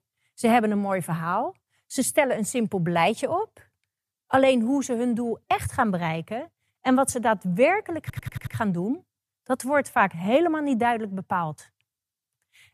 ze hebben een mooi verhaal, ze stellen een simpel beleidje op. Alleen hoe ze hun doel echt gaan bereiken en wat ze daadwerkelijk gaan doen, dat wordt vaak helemaal niet duidelijk bepaald.